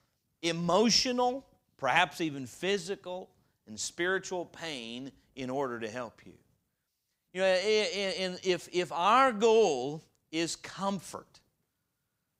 Emotional, perhaps even physical and spiritual pain in order to help you. You know, and if, if our goal is comfort,